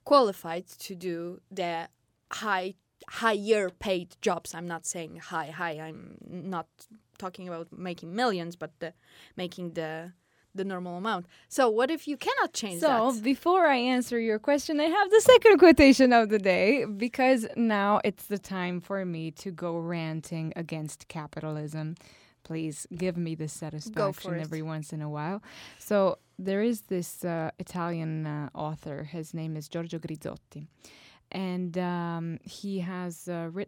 qualified to do the high, higher paid jobs. I'm not saying high high. I'm not talking about making millions, but the, making the the normal amount. So what if you cannot change so that? So before I answer your question I have the second quotation of the day because now it's the time for me to go ranting against capitalism. Please give me the satisfaction every it. once in a while. So there is this uh, Italian uh, author his name is Giorgio Grizzotti. And um, he has uh,